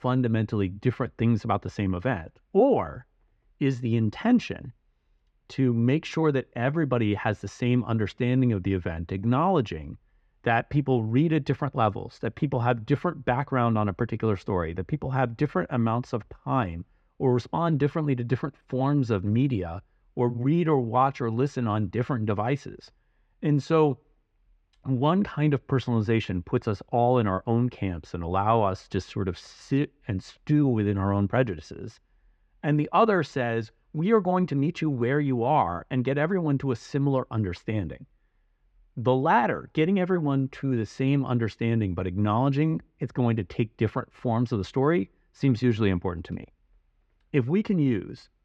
different things about the same event or is the intention to make sure that everybody has the same understanding of the event acknowledging that people read at different levels that people have different background on a particular story that people have different amounts of time or respond differently to different forms of media or read or watch or listen on different devices and so one kind of personalization puts us all in our own camps and allow us to sort of sit and stew within our own prejudices and the other says we are going to meet you where you are and get everyone to a similar understanding the latter getting everyone to the same understanding but acknowledging it's going to take different forms of the story seems usually important to me if we can use